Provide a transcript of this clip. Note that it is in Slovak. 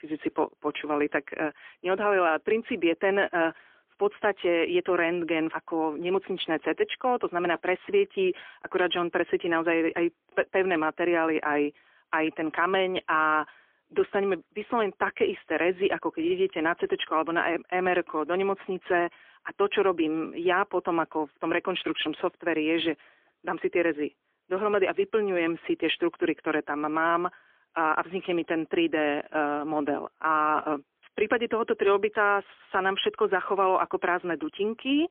po- počúvali, tak e, neodhalila. Princíp je ten... E, v podstate je to rentgen ako nemocničné CT, to znamená presvietí, akorát, že on presvietí naozaj aj pevné materiály, aj, aj ten kameň a dostaneme vyslovene také isté rezy, ako keď idete na CT alebo na mr do nemocnice a to, čo robím ja potom ako v tom reconstruction softvery je, že dám si tie rezy dohromady a vyplňujem si tie štruktúry, ktoré tam mám a vznikne mi ten 3D model. A v prípade tohoto trilobita sa nám všetko zachovalo ako prázdne dutinky,